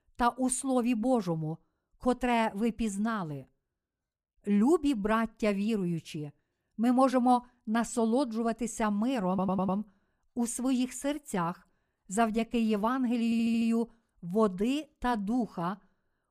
та у Слові Божому, котре ви пізнали. Любі браття віруючі, ми можемо насолоджуватися миром у своїх серцях завдяки Євангелію води та духа,